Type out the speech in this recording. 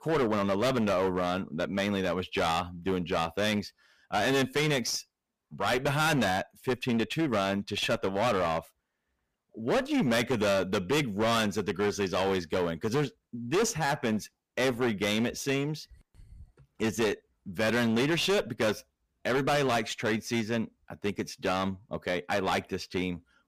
quarter went on 11-0 run that mainly that was jaw doing jaw things uh, and then phoenix right behind that 15-2 to run to shut the water off what do you make of the the big runs that the grizzlies always go in because there's this happens Every game, it seems. Is it veteran leadership? Because everybody likes trade season. I think it's dumb. Okay. I like this team.